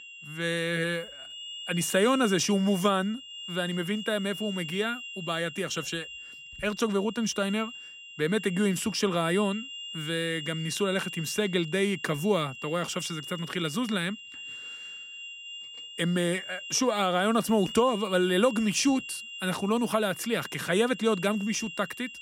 והניסיון הזה, שהוא מובן, ואני מבין מאיפה הוא מגיע, הוא בעייתי. עכשיו, שהרצוג ורוטנשטיינר באמת הגיעו עם סוג של רעיון, וגם ניסו ללכת עם סגל די קבוע, אתה רואה עכשיו שזה קצת מתחיל לזוז להם. הם, שוב, הרעיון עצמו הוא טוב, אבל ללא גמישות אנחנו לא נוכל להצליח, כי חייבת להיות גם גמישות טקטית